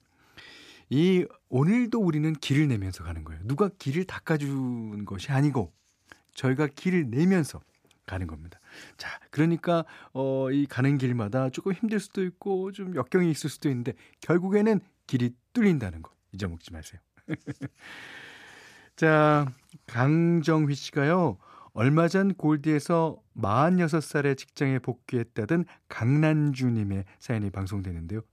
이, 오늘도 우리는 길을 내면서 가는 거예요. 누가 길을 닦아준 것이 아니고, 저희가 길을 내면서 가는 겁니다. 자, 그러니까, 어, 이 가는 길마다 조금 힘들 수도 있고, 좀 역경이 있을 수도 있는데, 결국에는 길이 뚫린다는 거 잊어먹지 마세요. 자, 강정휘 씨가요, 얼마 전 골디에서 46살의 직장에 복귀했다던 강난주님의 사연이 방송되는데요.